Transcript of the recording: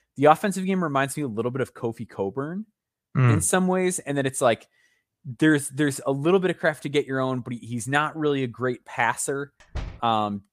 the offensive game reminds me a little bit of kofi coburn mm. in some ways and that it's like there's there's a little bit of craft to get your own but he's not really a great passer um